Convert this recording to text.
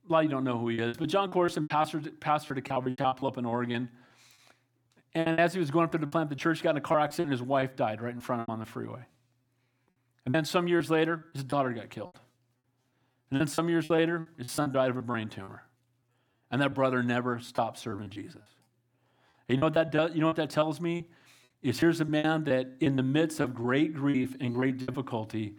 A lot of you don't know who he is, but John Corson, pastor, to Calvary Chapel up in Oregon, and as he was going up there to plant the church, he got in a car accident, and his wife died right in front of him on the freeway and then some years later his daughter got killed. and then some years later his son died of a brain tumor. and that brother never stopped serving jesus. And you, know what that does, you know what that tells me? is here's a man that, in the midst of great grief and great difficulty,